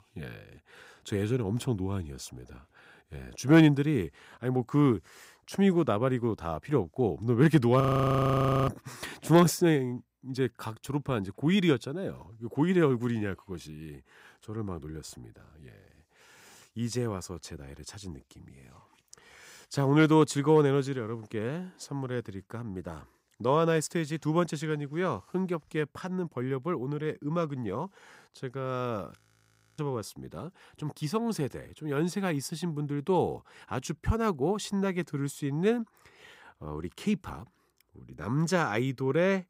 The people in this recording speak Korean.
예, 저 예전에 엄청 노안이었습니다. 예, 주변인들이 아니 뭐그 춤이고 나발이고 다 필요 없고 너왜 이렇게 노안이냐 중학생 이제 각 졸업한 고 일이었잖아요. 고 일의 얼굴이냐 그것이 저를 막 놀렸습니다. 예. 이제 와서 제 나이를 찾은 느낌이에요. 자 오늘도 즐거운 에너지를 여러분께 선물해 드릴까 합니다. 너와 나의 스테이지 두 번째 시간이고요. 흥겹게 파는벌레볼 오늘의 음악은요. 제가 접어봤습니다. 좀 기성세대, 좀 연세가 있으신 분들도 아주 편하고 신나게 들을 수 있는 우리 케이팝, 우리 남자 아이돌의